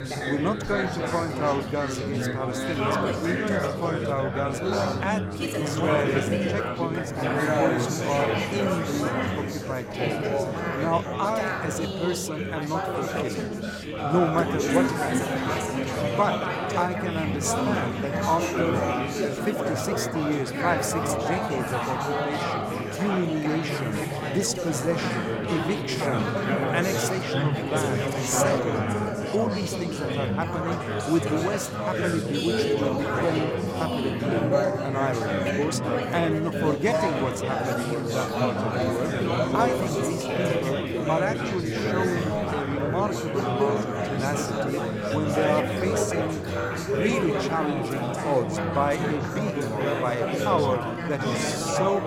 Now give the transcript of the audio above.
We're not going to point our guns against Palestinians, but we're going to point our guns. At the Israelis at checkpoints and, and those who are in the occupied territories. Now, I as a person am not for killing, no matter what kind of killing, mm-hmm. but I can understand that after. 50, 60 years, five, six decades of occupation, humiliation, dispossession, eviction, annexation of land, settlement, all these things that are happening with the West happily bewitched with Ukraine, happily being an irony, of course, and forgetting what's happening in that part of the world. I think these people are actually showing a remarkable amount of tenacity when they are facing. Really challenging odds by a behemoth, by a power that is so.